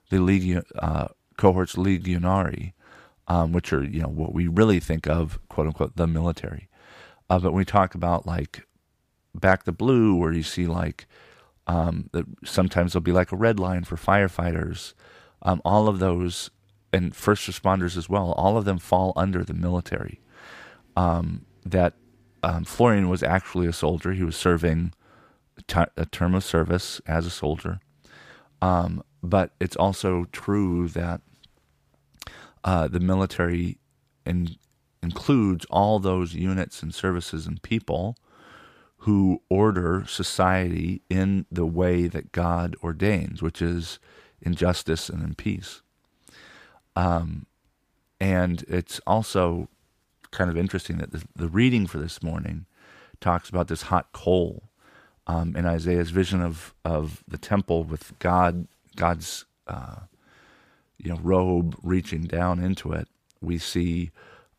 the legion uh, cohorts, legionari, um, which are you know what we really think of quote unquote the military. Uh, but when we talk about like back the blue, where you see like um, that sometimes there'll be like a red line for firefighters. Um, all of those and first responders as well, all of them fall under the military. Um, that. Um, florian was actually a soldier. he was serving a, t- a term of service as a soldier. Um, but it's also true that uh, the military in- includes all those units and services and people who order society in the way that god ordains, which is in justice and in peace. Um, and it's also, Kind of interesting that the reading for this morning talks about this hot coal in um, Isaiah's vision of of the temple with God God's uh, you know robe reaching down into it. We see